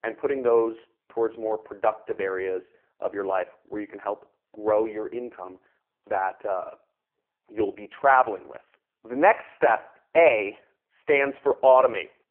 and putting those towards more productive areas of your life where you can help grow your income that uh, you'll be traveling with the next step a stands for automate